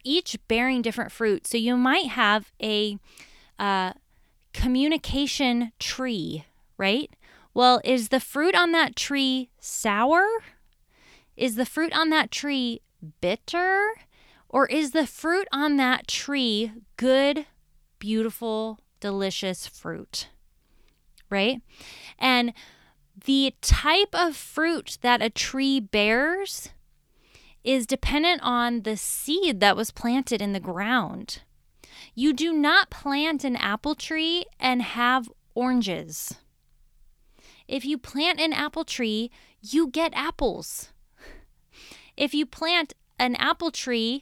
each bearing different fruit so you might have a uh, Communication tree, right? Well, is the fruit on that tree sour? Is the fruit on that tree bitter? Or is the fruit on that tree good, beautiful, delicious fruit? Right? And the type of fruit that a tree bears is dependent on the seed that was planted in the ground. You do not plant an apple tree and have oranges. If you plant an apple tree, you get apples. If you plant an apple tree,